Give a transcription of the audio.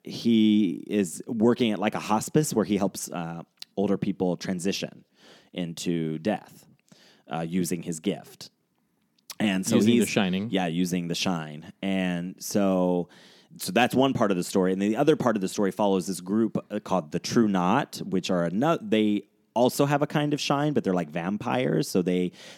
he is working at like a hospice where he helps uh, older people transition into death uh, using his gift, and so using he's the shining. Yeah, using the shine, and so, so that's one part of the story. And then the other part of the story follows this group called the True Knot, which are another. They also have a kind of shine, but they're like vampires. So they,